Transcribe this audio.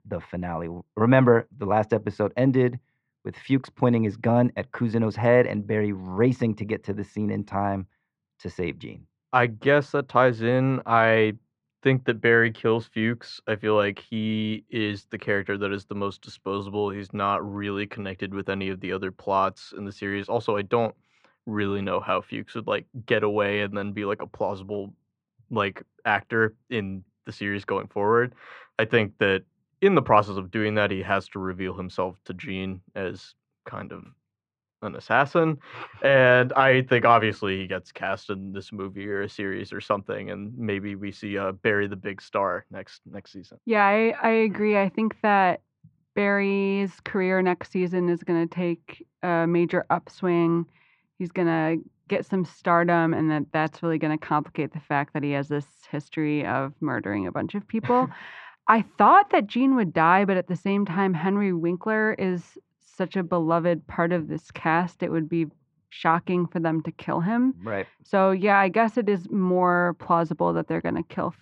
the finale? Remember, the last episode ended with Fuchs pointing his gun at Kuzino's head and Barry racing to get to the scene in time to save Gene. I guess that ties in. I think that Barry kills Fuchs. I feel like he is the character that is the most disposable. He's not really connected with any of the other plots in the series. Also I don't really know how Fuchs would like get away and then be like a plausible like actor in the series going forward. I think that in the process of doing that he has to reveal himself to Gene as kind of. An assassin, and I think obviously he gets cast in this movie or a series or something, and maybe we see uh, Barry the big star next next season. Yeah, I, I agree. I think that Barry's career next season is going to take a major upswing. He's going to get some stardom, and that that's really going to complicate the fact that he has this history of murdering a bunch of people. I thought that Gene would die, but at the same time, Henry Winkler is. Such a beloved part of this cast, it would be shocking for them to kill him. Right. So yeah, I guess it is more plausible that they're gonna kill